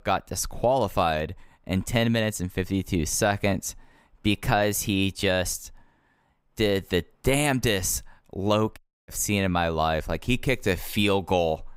got disqualified in ten minutes and fifty-two seconds because he just did the damnedest low kick I've seen in my life. Like he kicked a field goal